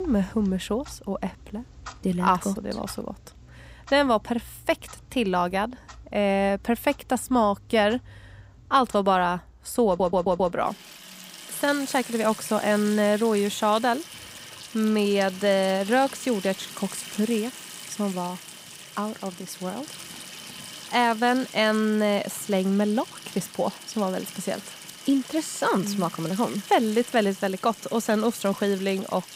med hummersås och äpple. Det lät alltså gott. det var så gott. Den var perfekt tillagad. Perfekta smaker. Allt var bara så bra. Sen käkade vi också en rådjurssadel med rökt som var out of this world. Även en släng med lakrits på som var väldigt speciellt. Intressant smakkombination. Mm. Väldigt, väldigt, väldigt gott. Och sen ostronskivling